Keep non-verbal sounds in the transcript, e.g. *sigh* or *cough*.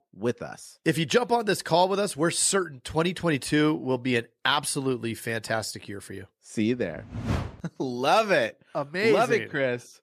with us. If you jump on this call with us, we're certain 2022 will be an absolutely fantastic year for you. See you there. *laughs* Love it. Amazing. Love it, Chris.